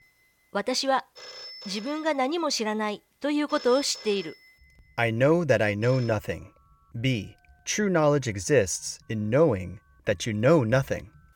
私は自分が何も知らないということを知っている I know that I know nothingB.true knowledge exists in knowing シン you